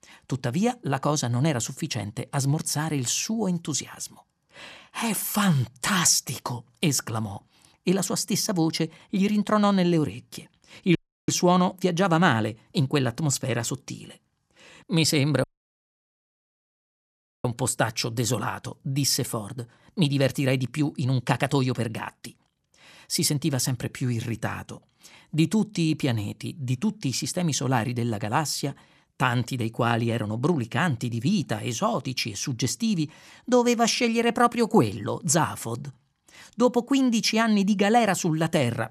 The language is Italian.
Tuttavia, la cosa non era sufficiente a smorzare il suo entusiasmo. È fantastico! esclamò, e la sua stessa voce gli rintronò nelle orecchie. Il suono viaggiava male in quell'atmosfera sottile. «Mi sembra un postaccio desolato», disse Ford. «Mi divertirei di più in un cacatoio per gatti». Si sentiva sempre più irritato. Di tutti i pianeti, di tutti i sistemi solari della galassia, tanti dei quali erano brulicanti di vita, esotici e suggestivi, doveva scegliere proprio quello, Zafod. «Dopo quindici anni di galera sulla Terra»,